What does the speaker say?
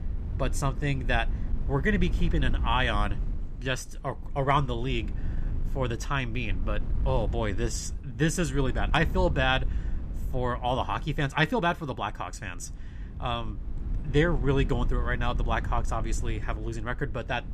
but something that we're going to be keeping an eye on just around the league for the time being. But oh boy, this this is really bad. I feel bad for all the hockey fans, I feel bad for the Blackhawks fans. Um, they're really going through it right now. The Blackhawks obviously have a losing record, but that